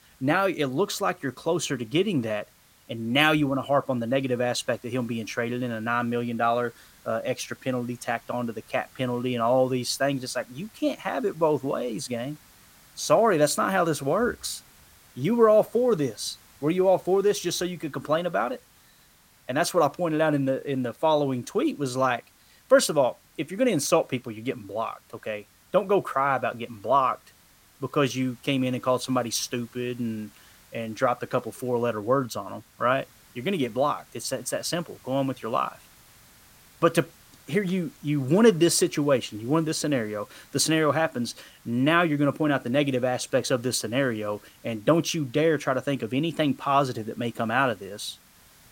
Now it looks like you're closer to getting that. And now you want to harp on the negative aspect of him being traded in a $9 million uh, extra penalty tacked onto the cap penalty and all these things. It's like, you can't have it both ways, gang. Sorry, that's not how this works. You were all for this. Were you all for this just so you could complain about it? And that's what I pointed out in the in the following tweet was like. First of all, if you're going to insult people, you're getting blocked. Okay, don't go cry about getting blocked because you came in and called somebody stupid and and dropped a couple four letter words on them. Right? You're going to get blocked. It's it's that simple. Go on with your life. But to here, you you wanted this situation, you wanted this scenario. The scenario happens. Now you're going to point out the negative aspects of this scenario, and don't you dare try to think of anything positive that may come out of this.